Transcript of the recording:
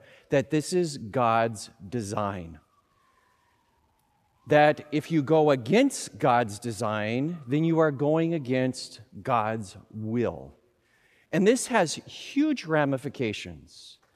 that this is God's design. That if you go against God's design, then you are going against God's will. And this has huge ramifications